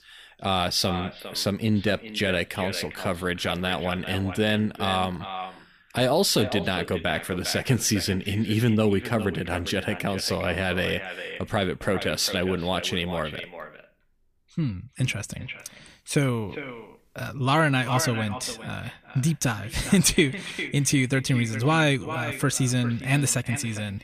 uh, some some in depth Jedi Council coverage on that one. And then um, I also did not go back for the second season. And even though we covered it on Jedi Council, I had a a private protest and I wouldn't watch any more of it. Hmm. Interesting. So. Uh, Laura and I also went uh, deep dive into into Thirteen Reasons Why, uh, first season and the second season,